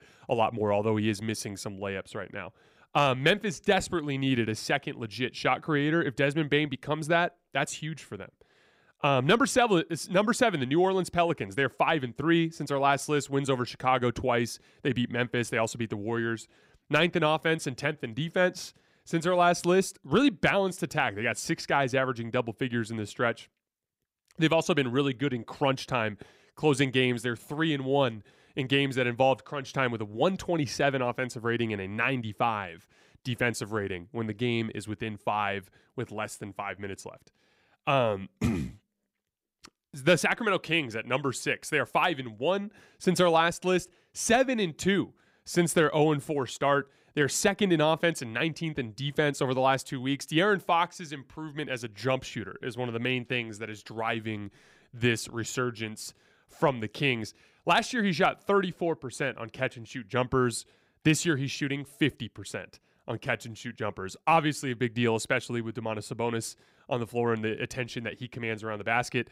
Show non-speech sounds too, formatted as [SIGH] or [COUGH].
a lot more, although he is missing some layups right now. Uh, Memphis desperately needed a second legit shot creator. If Desmond Bain becomes that, that's huge for them. Um, number, seven, number seven, the New Orleans Pelicans. They're five and three since our last list. Wins over Chicago twice. They beat Memphis. They also beat the Warriors. Ninth in offense and 10th in defense since our last list. Really balanced attack. They got six guys averaging double figures in this stretch. They've also been really good in crunch time, closing games. They're three and one in games that involved crunch time with a 127 offensive rating and a 95 defensive rating when the game is within five with less than five minutes left. Um, [CLEARS THROAT] the Sacramento Kings at number six. They are five and one since our last list, seven and two since their 0-4 start. They're second in offense and 19th in defense over the last two weeks. De'Aaron Fox's improvement as a jump shooter is one of the main things that is driving this resurgence from the Kings. Last year, he shot 34% on catch and shoot jumpers. This year, he's shooting 50% on catch and shoot jumpers. Obviously, a big deal, especially with Demontis Sabonis on the floor and the attention that he commands around the basket.